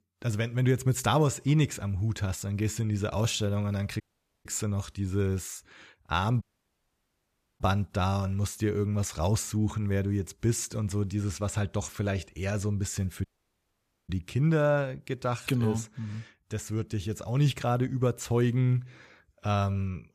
also wenn, wenn du jetzt mit Star Wars eh nichts am Hut hast, dann gehst du in diese Ausstellung und dann kriegst du noch dieses Armband da und musst dir irgendwas raussuchen, wer du jetzt bist und so dieses, was halt doch vielleicht eher so ein bisschen für die Kinder gedacht genau. ist. Mhm. Das wird dich jetzt auch nicht gerade überzeugen. Ähm,